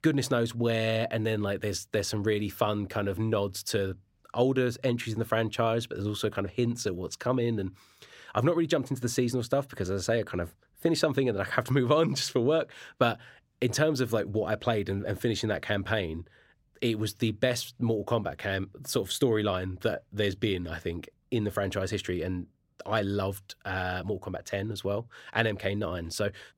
goodness knows where. And then like there's there's some really fun kind of nods to older entries in the franchise, but there's also kind of hints at what's coming. And I've not really jumped into the seasonal stuff because, as I say, I kind of finished something and then I have to move on just for work, but. In terms of like what I played and, and finishing that campaign, it was the best Mortal Kombat camp sort of storyline that there's been, I think, in the franchise history. And I loved uh, Mortal Kombat 10 as well and MK9. So